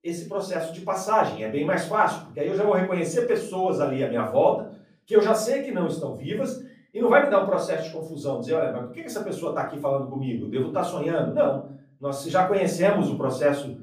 esse processo de passagem. É bem mais fácil, porque aí eu já vou reconhecer pessoas ali à minha volta que eu já sei que não estão vivas e não vai me dar um processo de confusão, dizer, olha, mas por que essa pessoa está aqui falando comigo? Eu devo estar sonhando? Não. Nós já conhecemos o processo